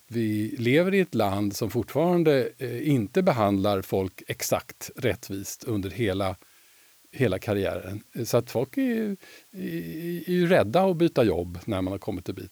vi lever i ett land som fortfarande eh, inte behandlar folk exakt rättvist under hela, hela karriären. Så att folk är ju, är, är ju rädda att byta jobb när man har kommit en